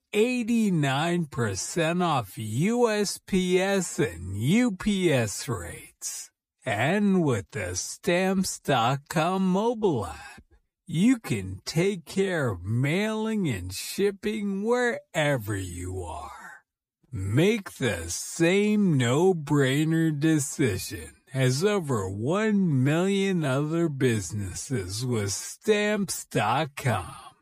89% off USPS and UPS rates. And with the stamps.com mobile app, you can take care of mailing and shipping wherever you are. Make the same no-brainer decision as over 1 million other businesses with stamps.com.